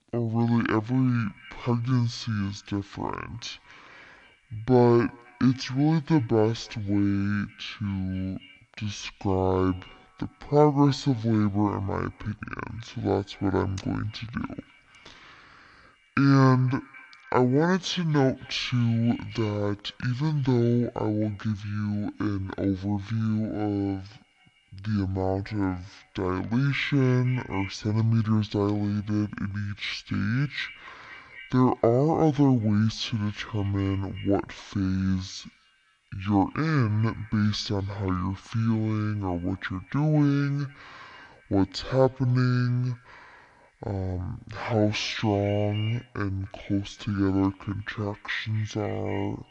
or really every pregnancy is different, but it's really the best way to describe the progress of labor, in my opinion. So that's what I'm going to do. And I wanted to note too that even though I will give you an overview of the amount of dilation or centimeters dilated at each stage, there are other ways to determine what phase you're in based on how you're feeling or what you're doing, what's happening. Um, how strong and close together contractions are,